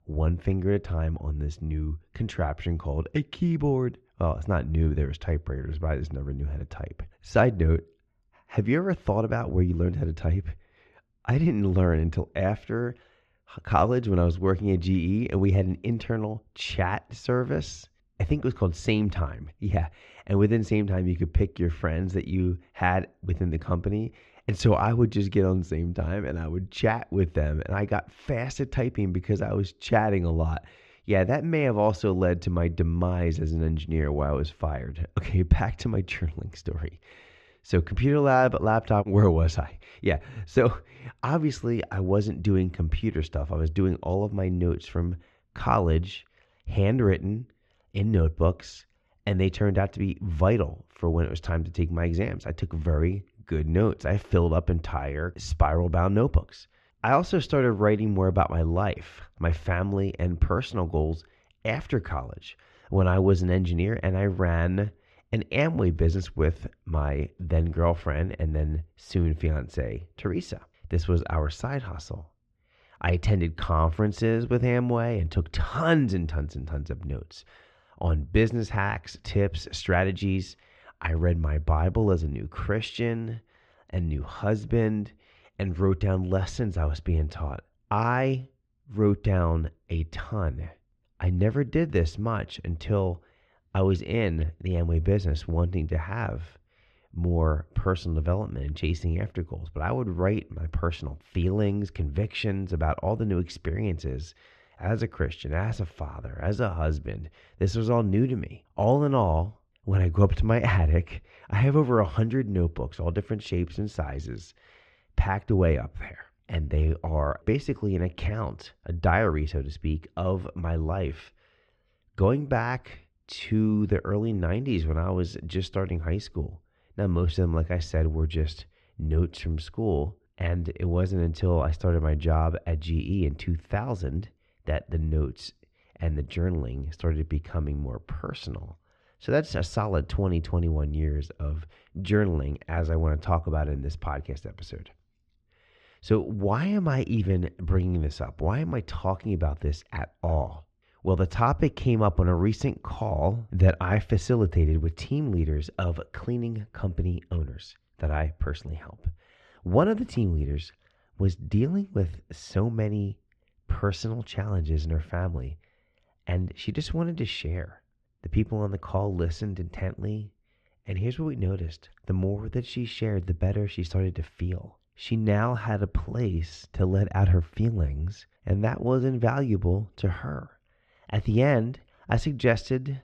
one finger at a time on this new contraption called a keyboard. Well, it's not new there was typewriters, but I just never knew how to type. Side note, have you ever thought about where you learned how to type? I didn't learn until after college when I was working at GE and we had an internal chat service. I think it was called Same Time. Yeah. And within Same Time, you could pick your friends that you had within the company. And so I would just get on Same Time and I would chat with them. And I got fast at typing because I was chatting a lot. Yeah, that may have also led to my demise as an engineer while I was fired. Okay, back to my journaling story. So, computer lab, laptop, where was I? Yeah. So, obviously, I wasn't doing computer stuff. I was doing all of my notes from college, handwritten in notebooks, and they turned out to be vital for when it was time to take my exams. I took very good notes, I filled up entire spiral bound notebooks i also started writing more about my life my family and personal goals after college when i was an engineer and i ran an amway business with my then girlfriend and then soon fiance teresa this was our side hustle i attended conferences with amway and took tons and tons and tons of notes on business hacks tips strategies i read my bible as a new christian and new husband and wrote down lessons I was being taught. I wrote down a ton. I never did this much until I was in the Amway business, wanting to have more personal development and chasing after goals. But I would write my personal feelings, convictions about all the new experiences as a Christian, as a father, as a husband. This was all new to me. All in all, when I go up to my attic, I have over a hundred notebooks, all different shapes and sizes packed away up there and they are basically an account a diary so to speak of my life going back to the early 90s when I was just starting high school now most of them like I said were just notes from school and it wasn't until I started my job at GE in 2000 that the notes and the journaling started becoming more personal. so that's a solid 2021 20, years of journaling as I want to talk about it in this podcast episode. So, why am I even bringing this up? Why am I talking about this at all? Well, the topic came up on a recent call that I facilitated with team leaders of cleaning company owners that I personally help. One of the team leaders was dealing with so many personal challenges in her family, and she just wanted to share. The people on the call listened intently. And here's what we noticed the more that she shared, the better she started to feel. She now had a place to let out her feelings, and that was invaluable to her. At the end, I suggested